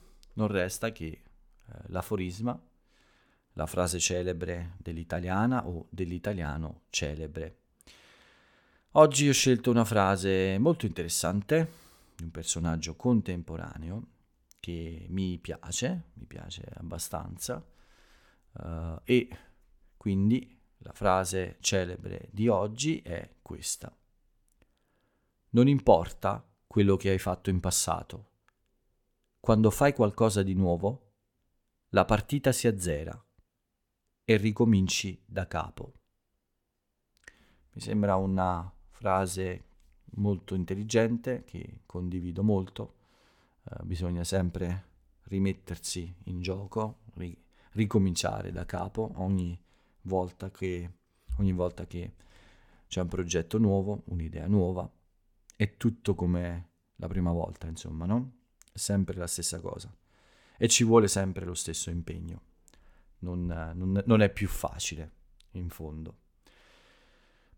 non resta che eh, l'aforisma, la frase celebre dell'italiana o dell'italiano celebre. Oggi ho scelto una frase molto interessante di un personaggio contemporaneo che mi piace, mi piace abbastanza. Uh, e quindi la frase celebre di oggi è questa: Non importa quello che hai fatto in passato. Quando fai qualcosa di nuovo, la partita si azzera e ricominci da capo. Mi sembra una frase molto intelligente che condivido molto. Eh, bisogna sempre rimettersi in gioco, ri- ricominciare da capo ogni volta che, ogni volta che c'è un progetto nuovo, un'idea nuova, è tutto come la prima volta, insomma, no sempre la stessa cosa e ci vuole sempre lo stesso impegno non, non, non è più facile in fondo